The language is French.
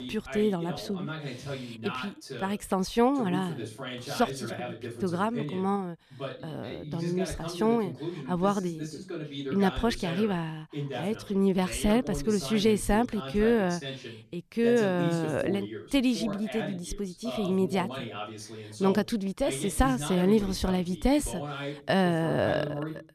pureté, dans l'absolu. Et puis, par extension, voilà, euh, pour sortir du pictogramme, comment? Euh, dans l'illustration, et avoir des, des, une approche qui arrive à, à être universelle parce que le sujet est simple et que, euh, et que euh, l'intelligibilité du dispositif est immédiate. Donc, à toute vitesse, c'est ça, c'est un livre sur la vitesse